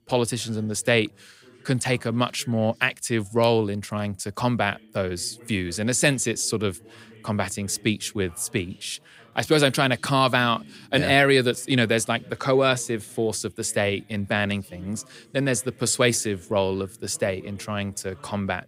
politicians and the state can take a much more active role in trying to combat those views. In a sense, it's sort of Combating speech with speech. I suppose I'm trying to carve out an yeah. area that's you know there's like the coercive force of the state in banning things. Then there's the persuasive role of the state in trying to combat